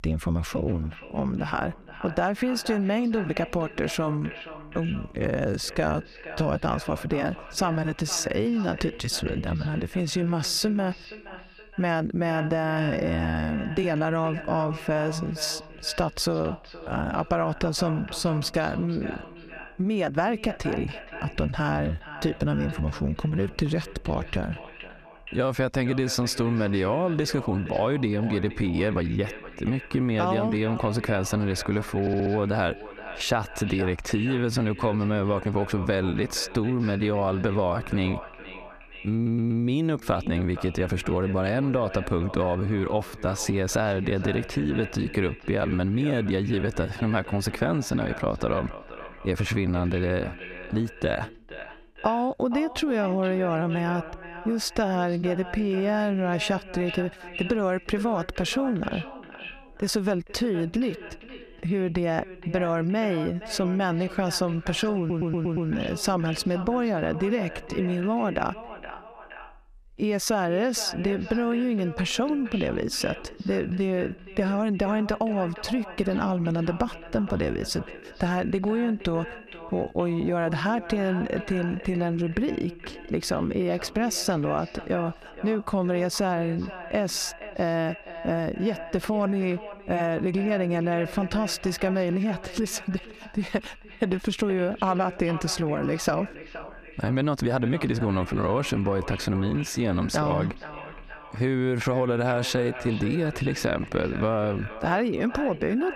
information om det här. Och där finns det ju en mängd olika parter som eh, ska ta ett ansvar för det. Samhället i sig naturligtvis. Det finns ju massor med, med, med eh, delar av, av statsapparaten som, som ska medverka till att den här typen av information kommer ut till rätt parter. Ja, för jag tänker det som stor medial diskussion var ju det om GDPR. var jättemycket i media ja. om det, om konsekvenserna det skulle få. Och det här. Chattdirektivet som nu kommer med övervakning på också väldigt stor medial bevakning. Min uppfattning, vilket jag förstår, är bara en datapunkt av hur ofta CSRD-direktivet dyker upp i allmän media, givet att de här konsekvenserna vi pratar om är försvinnande lite. Ja, och det tror jag har att göra med att just det här GDPR och chattdirektivet, det berör privatpersoner. Det är så väldigt tydligt hur det berör mig som människa, som person, samhällsmedborgare direkt i min vardag. ESRS berör ju ingen person på det viset. Det, det, det, har, det har inte avtryck i den allmänna debatten på det viset. Det, här, det går ju inte att, att göra det här till en, till, till en rubrik liksom, i Expressen. Då, att, ja, nu kommer ESRS, äh, äh, jättefarlig Eh, regleringen är fantastiska möjligheter. Liksom det, det, det, det förstår ju alla att det inte slår. Liksom. Nej, men Något vi hade mycket diskussioner om för några år sedan var taxonomins genomslag. Ja. Hur förhåller det här sig till det, till exempel? Var... Det här är ju en påbyggnad